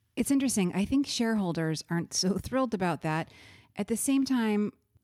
It's interesting. I think shareholders aren't so thrilled about that. At the same time,